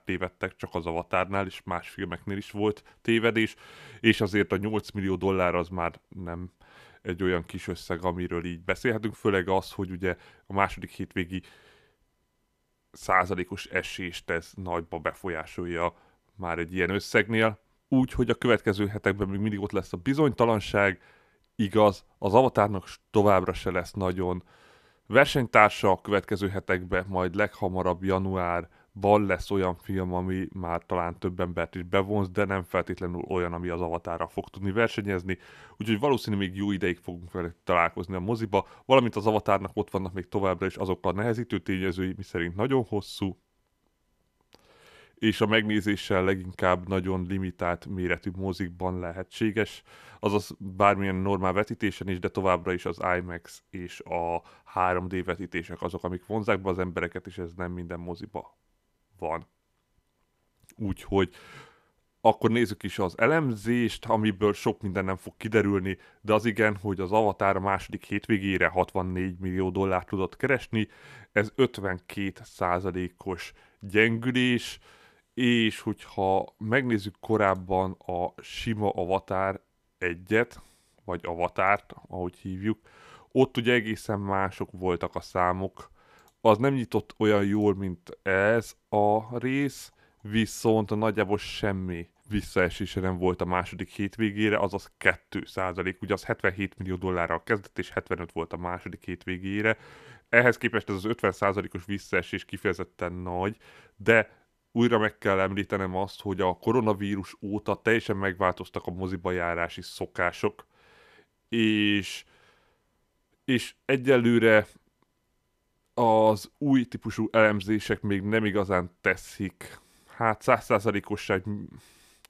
tévedtek, csak az Avatárnál és más filmeknél is volt tévedés, és azért a 8 millió dollár az már nem egy olyan kis összeg, amiről így beszélhetünk, főleg az, hogy ugye a második hétvégi százalékos esést ez nagyba befolyásolja már egy ilyen összegnél. Úgy, hogy a következő hetekben még mindig ott lesz a bizonytalanság, igaz, az avatárnak továbbra se lesz nagyon versenytársa a következő hetekben, majd leghamarabb január Bal lesz olyan film, ami már talán több embert is bevonz, de nem feltétlenül olyan, ami az Avatarra fog tudni versenyezni, úgyhogy valószínűleg még jó ideig fogunk vele találkozni a moziba, valamint az avatárnak ott vannak még továbbra is azok a nehezítő tényezői, miszerint nagyon hosszú, és a megnézéssel leginkább nagyon limitált méretű mozikban lehetséges, azaz bármilyen normál vetítésen is, de továbbra is az IMAX és a 3D vetítések azok, amik vonzák be az embereket, és ez nem minden moziba. Van. Úgyhogy akkor nézzük is az elemzést, amiből sok minden nem fog kiderülni De az igen, hogy az avatar a második hétvégére 64 millió dollárt tudott keresni Ez 52%-os gyengülés És hogyha megnézzük korábban a sima avatar egyet, vagy avatárt, ahogy hívjuk Ott ugye egészen mások voltak a számok az nem nyitott olyan jól, mint ez a rész, viszont nagyjából semmi visszaesése nem volt a második hétvégére, azaz 2%. Ugye az 77 millió dollárral kezdett, és 75 volt a második hétvégére. Ehhez képest ez az 50%-os visszaesés kifejezetten nagy, de újra meg kell említenem azt, hogy a koronavírus óta teljesen megváltoztak a moziba járási szokások, és, és egyelőre az új típusú elemzések még nem igazán teszik, hát százszázalékos, hogy,